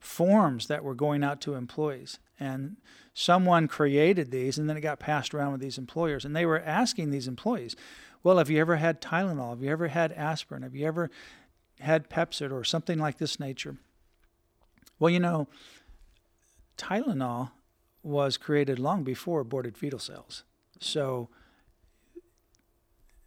forms that were going out to employees. And someone created these, and then it got passed around with these employers. And they were asking these employees, Well, have you ever had Tylenol? Have you ever had aspirin? Have you ever had Pepsi or something like this nature? Well, you know, Tylenol was created long before aborted fetal cells. So